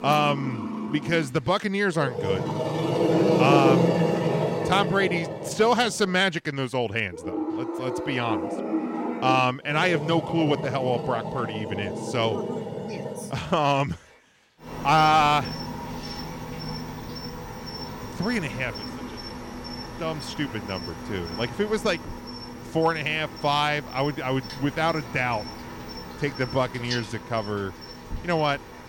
Um, because the Buccaneers aren't good. Um, Tom Brady still has some magic in those old hands, though. Let's let's be honest. Um, and I have no clue what the hell all Brock Purdy even is. So, oh, um, Uh and three and a half is such a dumb, stupid number, too. Like if it was like four and a half, five, I would I would without a doubt take the Buccaneers to cover you know what?